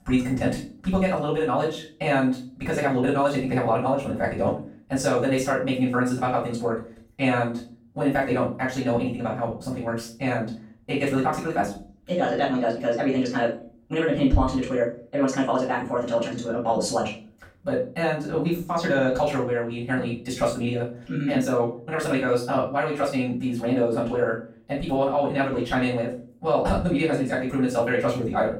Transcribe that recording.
breeds contempt. People get a little bit of knowledge and because they have a little bit of knowledge, they think they have a lot of knowledge when in fact they don't. And so then they start making inferences about how things work and when in fact they don't actually know anything about how something works and it gets really toxic really fast. It does. It definitely does because everything just kind of Whenever an opinion plonks into Twitter, everyone just kind of volleys it back and forth until it turns into a, a ball of sludge. But and we've fostered a culture where we inherently distrust the media, mm-hmm. and so whenever somebody goes, uh, "Why are we trusting these randos on Twitter?" and people and all inevitably chime in with, "Well, uh, the media hasn't exactly proven itself very trustworthy either."